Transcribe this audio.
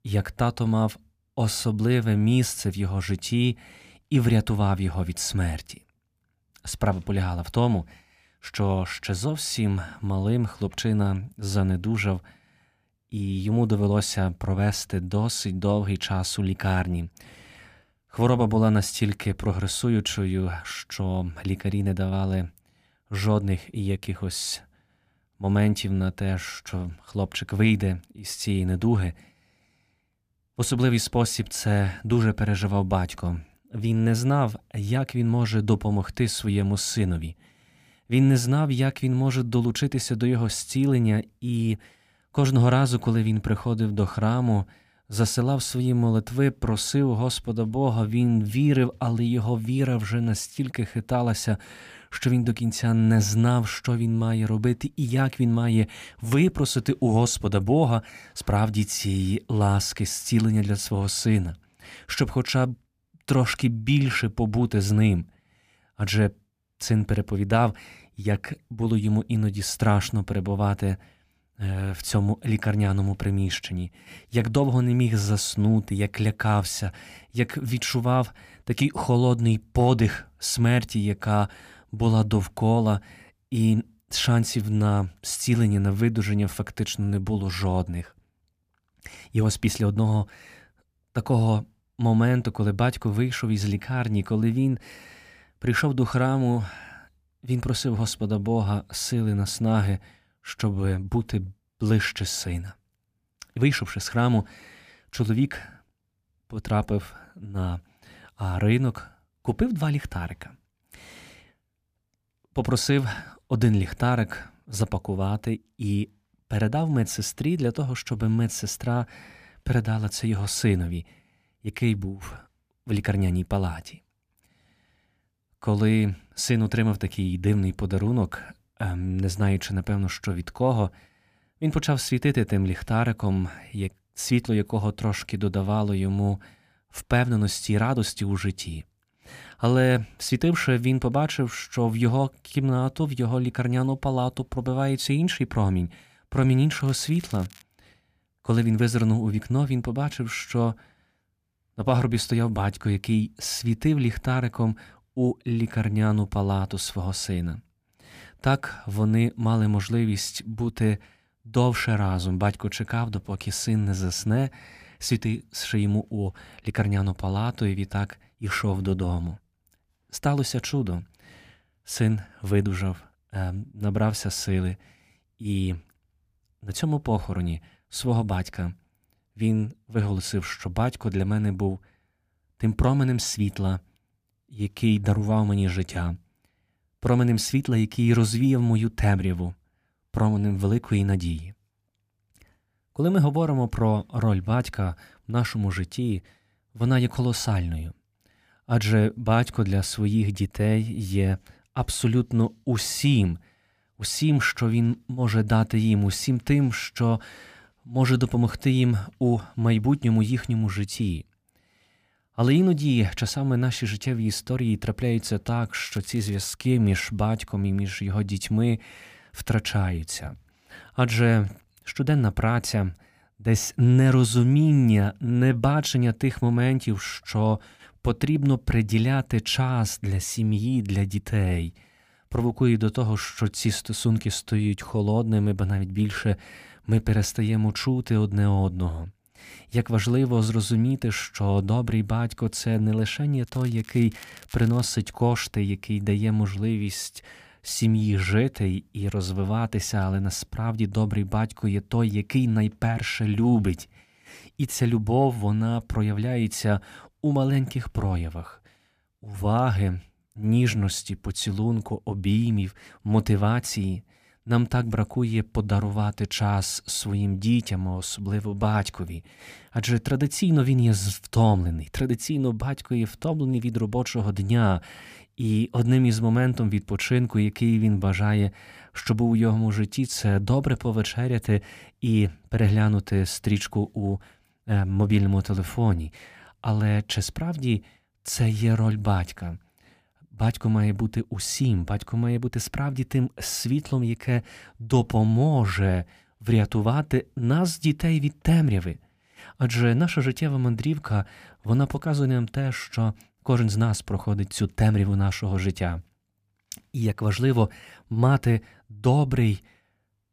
як тато мав особливе місце в його житті і врятував його від смерті. Справа полягала в тому, що ще зовсім малим хлопчина занедужав, і йому довелося провести досить довгий час у лікарні. Хвороба була настільки прогресуючою, що лікарі не давали жодних якихось. Моментів на те, що хлопчик вийде із цієї недуги, в особливий спосіб це дуже переживав батько. Він не знав, як він може допомогти своєму синові. Він не знав, як він може долучитися до його зцілення, і кожного разу, коли він приходив до храму. Засилав свої молитви, просив Господа Бога, він вірив, але його віра вже настільки хиталася, що він до кінця не знав, що він має робити і як він має випросити у Господа Бога справді цієї ласки, зцілення для свого сина, щоб, хоча б, трошки більше побути з ним. Адже син переповідав, як було йому іноді страшно перебувати. В цьому лікарняному приміщенні, як довго не міг заснути, як лякався, як відчував такий холодний подих смерті, яка була довкола, і шансів на зцілення, на видуження фактично не було жодних. І ось після одного такого моменту, коли батько вийшов із лікарні, коли він прийшов до храму, він просив Господа Бога сили наснаги. Щоб бути ближче сина. Вийшовши з храму, чоловік потрапив на а ринок, купив два ліхтарика, попросив один ліхтарик запакувати і передав медсестрі для того, щоб медсестра передала це його синові, який був в лікарняній палаті. Коли син отримав такий дивний подарунок. Не знаючи, напевно, що від кого, він почав світити тим ліхтариком, світло якого трошки додавало йому впевненості і радості у житті. Але, світивши, він побачив, що в його кімнату, в його лікарняну палату пробивається інший промінь, промінь іншого світла. Коли він визирнув у вікно, він побачив, що на пагробі стояв батько, який світив ліхтариком у лікарняну палату свого сина. Так вони мали можливість бути довше разом. Батько чекав, допоки син не засне, світивши йому у лікарняну палату, і відтак ішов додому. Сталося чудо. Син видужав, набрався сили, і на цьому похороні свого батька він виголосив, що батько для мене був тим променем світла, який дарував мені життя. Променем світла, який розвіяв мою темряву, променем великої надії. Коли ми говоримо про роль батька в нашому житті, вона є колосальною. Адже батько для своїх дітей є абсолютно усім, усім, що він може дати їм, усім тим, що може допомогти їм у майбутньому їхньому житті. Але іноді часами наші життєві історії трапляються так, що ці зв'язки між батьком і між його дітьми втрачаються. Адже щоденна праця десь нерозуміння, небачення тих моментів, що потрібно приділяти час для сім'ї, для дітей, провокує до того, що ці стосунки стають холодними, бо навіть більше ми перестаємо чути одне одного. Як важливо зрозуміти, що добрий батько це не не той, який приносить кошти, який дає можливість сім'ї жити і розвиватися, але насправді добрий батько є той, який найперше любить, і ця любов, вона проявляється у маленьких проявах уваги, ніжності, поцілунку, обіймів, мотивації. Нам так бракує подарувати час своїм дітям, особливо батькові. Адже традиційно він є втомлений, традиційно батько є втомлений від робочого дня, і одним із моментів відпочинку, який він бажає, щоб у його житті, це добре повечеряти і переглянути стрічку у мобільному телефоні. Але чи справді це є роль батька? Батько має бути усім, батько має бути справді тим світлом, яке допоможе врятувати нас, дітей, від темряви. Адже наша життєва мандрівка вона показує нам те, що кожен з нас проходить цю темряву нашого життя. І як важливо мати добрий